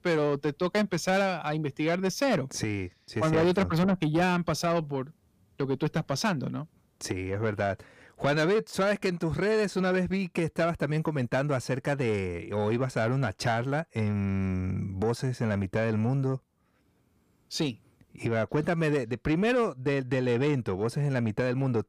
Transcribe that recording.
pero te toca empezar a, a investigar de cero. Sí, sí Cuando cierto. hay otras personas que ya han pasado por lo que tú estás pasando, ¿no? Sí, es verdad. Juan David, sabes que en tus redes una vez vi que estabas también comentando acerca de, o ibas a dar una charla en Voces en la mitad del mundo. Sí. Iba, cuéntame de, de primero, de, del evento, Voces en la mitad del mundo.